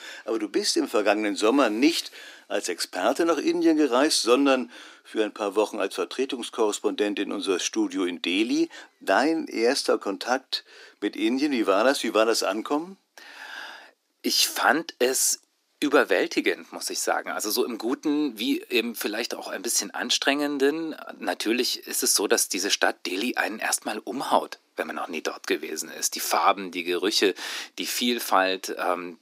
aber du bist im vergangenen Sommer nicht als Experte nach Indien gereist, sondern für ein paar Wochen als Vertretungskorrespondent in unser Studio in Delhi. Dein erster Kontakt mit Indien, wie war das? Wie war das Ankommen? Ich fand es Überwältigend, muss ich sagen. Also so im Guten wie im vielleicht auch ein bisschen anstrengenden. Natürlich ist es so, dass diese Stadt Delhi einen erstmal umhaut, wenn man noch nie dort gewesen ist. Die Farben, die Gerüche, die Vielfalt,